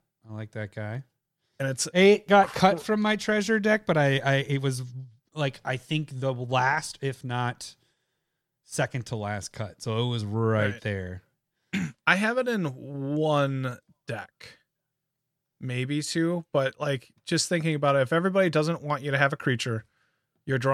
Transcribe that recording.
I like that guy. And it's it got cut f- from my treasure deck, but I, I it was like I think the last if not. Second to last cut. So it was right, right there. I have it in one deck. Maybe two, but like just thinking about it. If everybody doesn't want you to have a creature, you're